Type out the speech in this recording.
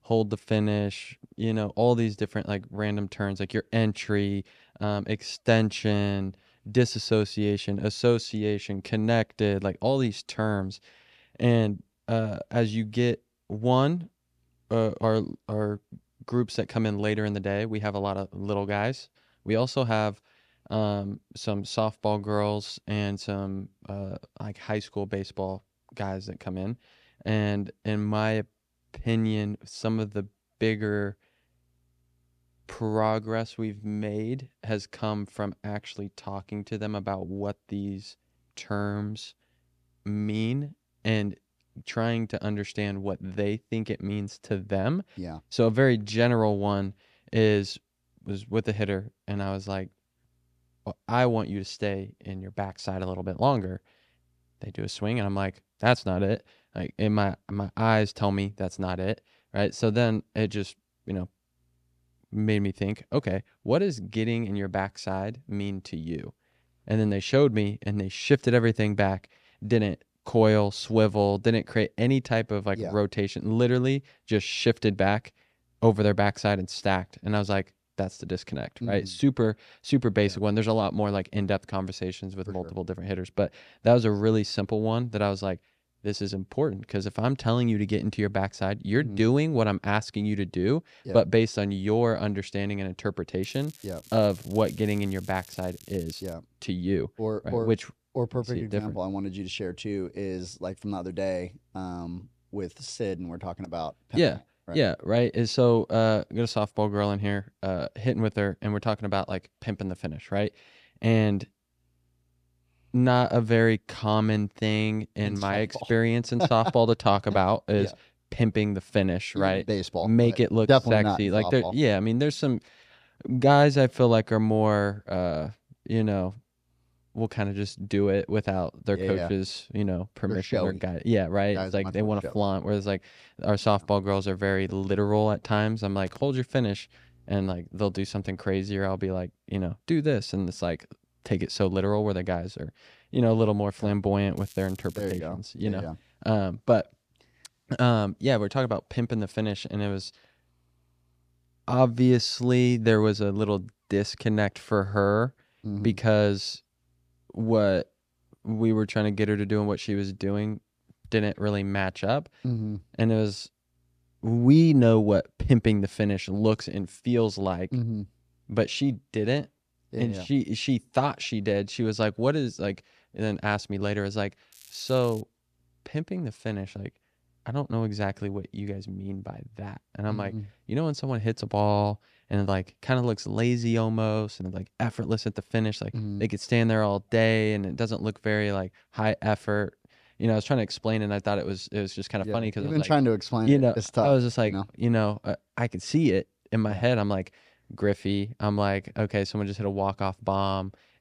hold the finish, you know, all these different like random turns like your entry, um, extension, disassociation, association, connected, like all these terms. And uh, as you get one, uh, our, our groups that come in later in the day, we have a lot of little guys. We also have um, some softball girls and some uh, like high school baseball guys that come in. And in my opinion, some of the bigger progress we've made has come from actually talking to them about what these terms mean and trying to understand what they think it means to them. Yeah. So a very general one is was with the hitter and I was like well, I want you to stay in your backside a little bit longer. They do a swing and I'm like that's not it. Like in my my eyes tell me that's not it, right? So then it just, you know, made me think, okay, what does getting in your backside mean to you? And then they showed me and they shifted everything back. Didn't coil swivel didn't create any type of like yeah. rotation literally just shifted back over their backside and stacked and i was like that's the disconnect mm-hmm. right super super basic yeah. one there's a lot more like in-depth conversations with For multiple sure. different hitters but that was a really simple one that i was like this is important because if i'm telling you to get into your backside you're mm-hmm. doing what i'm asking you to do yeah. but based on your understanding and interpretation yeah. of what getting in your backside is yeah. to you or, right? or- which or a perfect example i wanted you to share too is like from the other day um, with Sid and we're talking about yeah yeah right, yeah, right? so uh I got a softball girl in here uh hitting with her and we're talking about like pimping the finish right and not a very common thing in, in my softball. experience in softball to talk about is yeah. pimping the finish yeah, right Baseball. make it look sexy not like yeah i mean there's some guys yeah. i feel like are more uh you know Will kind of just do it without their yeah, coaches, yeah. you know, permission or guidance. Yeah, right. Guys, it's like they want to flaunt. Whereas, like our softball girls are very literal at times. I'm like, hold your finish. And like they'll do something crazy, or I'll be like, you know, do this. And it's like take it so literal, where the guys are, you know, a little more flamboyant with their interpretations, you, you know. Yeah, yeah. Um, but um, yeah, we we're talking about pimping the finish, and it was obviously there was a little disconnect for her mm-hmm. because what we were trying to get her to do and what she was doing didn't really match up mm-hmm. and it was we know what pimping the finish looks and feels like mm-hmm. but she didn't yeah, and yeah. she she thought she did she was like what is like and then asked me later is like so pimping the finish like i don't know exactly what you guys mean by that and i'm mm-hmm. like you know when someone hits a ball and like, kind of looks lazy almost, and like effortless at the finish. Like, mm-hmm. they could stand there all day, and it doesn't look very like high effort. You know, I was trying to explain, and I thought it was it was just kind of yep. funny because I've been like, trying to explain. You it, know, it's tough. I was just like, you know, you know I, I could see it in my head. I'm like, Griffey. I'm like, okay, someone just hit a walk off bomb.